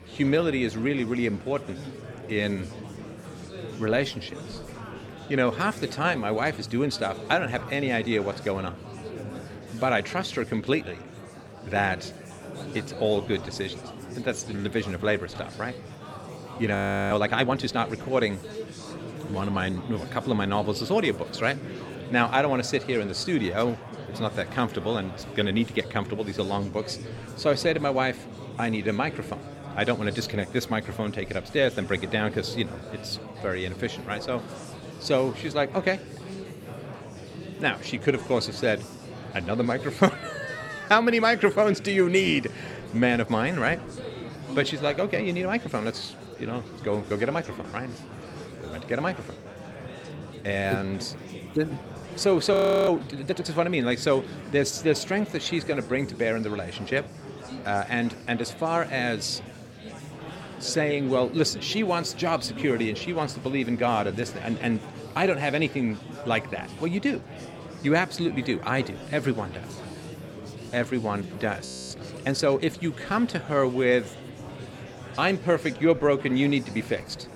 humility is really, really important in relationships. You know, half the time my wife is doing stuff, I don't have any idea what's going on. But I trust her completely that it's all good decisions that's the division of labor stuff, right? you know, like i want to start recording one of my, you know, a couple of my novels as audiobooks, right? now, i don't want to sit here in the studio. it's not that comfortable, and it's going to need to get comfortable. these are long books. so i say to my wife, i need a microphone. i don't want to disconnect this microphone, take it upstairs, then break it down because, you know, it's very inefficient, right? So, so she's like, okay. now, she could, of course, have said, another microphone. how many microphones do you need, man of mine, right? But she's like, okay, you need a microphone. Let's, you know, let's go go get a microphone. Right? And we went to get a microphone, and so so that's d- d- d- d- d- d- d- d- what I mean. Like, so there's the strength that she's going to bring to bear in the relationship, uh, and and as far as saying, well, listen, she wants job security and she wants to believe in God and this and and I don't have anything like that. Well, you do, you absolutely do. I do. Everyone does. Everyone does. And so if you come to her with I'm perfect, you're broken, you need to be fixed.